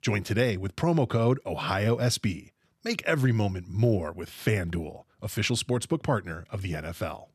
Join today with promo code OhioSB. Make every moment more with FanDuel, official sportsbook partner of the NFL.